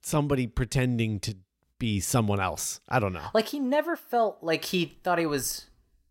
somebody pretending to be someone else. I don't know. Like he never felt like he thought he was